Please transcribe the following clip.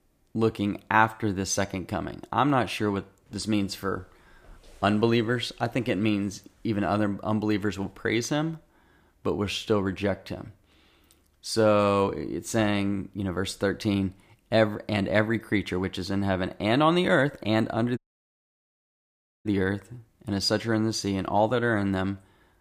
looking after the second coming. I'm not sure what this means for unbelievers. I think it means even other unbelievers will praise him, but will still reject him. So, it's saying, you know, verse 13, and every creature which is in heaven and on the earth and under the earth, and as such are in the sea, and all that are in them,